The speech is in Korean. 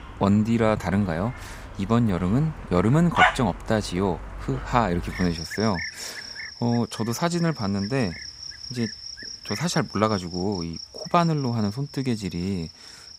원디라 다른가요? 이번 여름은 여름은 걱정 없다지요. 흐하 이렇게 보내 주셨어요. 어, 저도 사진을 봤는데 이제 저 사실 잘 몰라가지고 이 코바늘로 하는 손뜨개질이